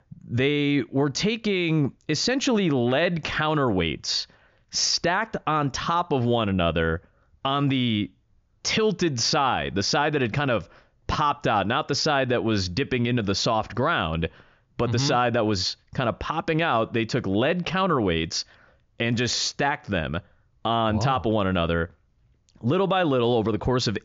they were taking essentially lead counterweights stacked on top of one another on the tilted side, the side that had kind of popped out, not the side that was dipping into the soft ground, but mm-hmm. the side that was kind of popping out. They took lead counterweights and just stacked them on Whoa. top of one another little by little over the course of